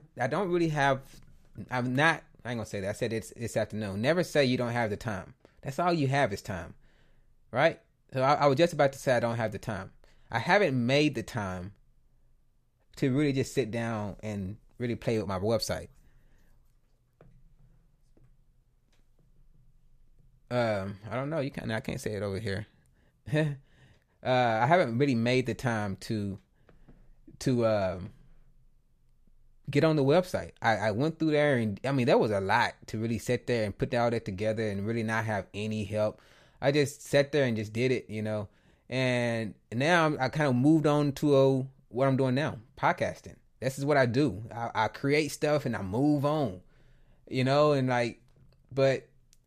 I don't really have I'm not I ain't gonna say that. I said it's it's afternoon. Never say you don't have the time. That's all you have is time. Right? So I, I was just about to say I don't have the time. I haven't made the time to really just sit down and really play with my website. Um, I don't know. You can, i can't say it over here. uh, I haven't really made the time to to um, get on the website. I I went through there, and I mean that was a lot to really sit there and put all that together, and really not have any help. I just sat there and just did it, you know. And now I'm, I kind of moved on to uh, what I'm doing now, podcasting. This is what I do. I, I create stuff and I move on, you know. And like, but.